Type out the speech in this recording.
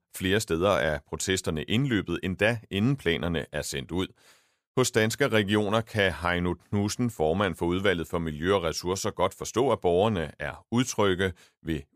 Flere steder er protesterne indløbet endda inden planerne er sendt ud. Hos danske regioner kan Heino Knudsen, formand for udvalget for miljø og ressourcer, godt forstå, at borgerne er udtrykke ved